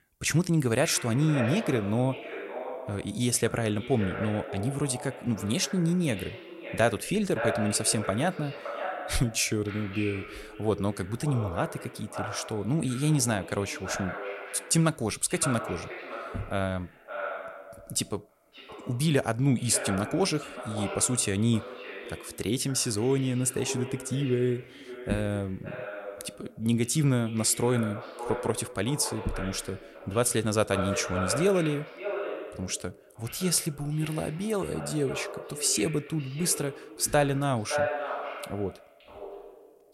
Почему-то не говорят, что они негры, но и, и если я правильно помню, но они вроде как, ну, внешне не негры. Да, тут фильтр, поэтому не совсем понятно. Черный, белый. Вот, но как будто они мулаты какие-то или что. Ну, и, я не знаю, короче, в общем, т- темнокожие, пускай темнокожие. А, типа, убили одну из темнокожих, и, по сути, они, как в третьем сезоне настоящие детективы, э, типа, негативно настроены против полиции, потому что 20 лет назад они ничего не сделали, Потому что вот если бы умерла белая девочка, то все бы тут быстро встали на уши. Вот.